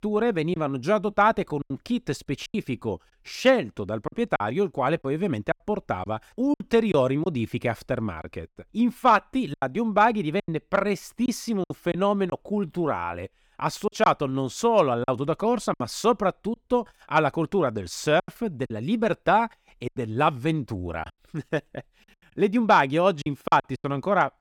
venivano già dotate con un kit specifico scelto dal proprietario, il quale poi, ovviamente, apportava ulteriori modifiche aftermarket. Infatti, la Dionbaghi divenne prestissimo un fenomeno culturale associato non solo all'auto da corsa, ma soprattutto alla cultura del surf, della libertà e dell'avventura. Le diumbaghi oggi, infatti, sono ancora